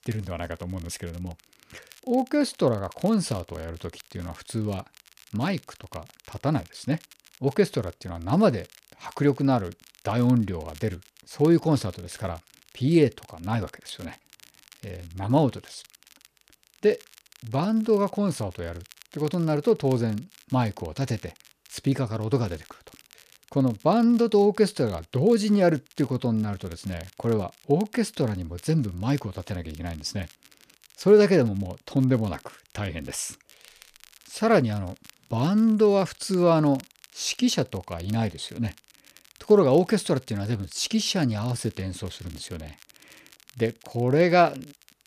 てるのではないかと思うんですけれどもオーケストラがコンサートをやるときっていうのは普通はマイクとか立たないですねオーケストラっていうのは生で迫力のある大音量が出るそういうコンサートですから PA とかないわけですよね生音です。で、バンドがコンサートをやるってことになると当然マイクを立ててスピーカーから音が出てくると。このバンドとオーケストラが同時にやるっていことになるとですね、これはオーケストラにも全部マイクを立てなきゃいけないんですね。それだけでももうとんでもなく大変です。さらにあのバンドは普通はあの指揮者とかいないですよね。ところがオーケストラっていうのは全部指揮者に合わせて演奏するんですよね。ここれが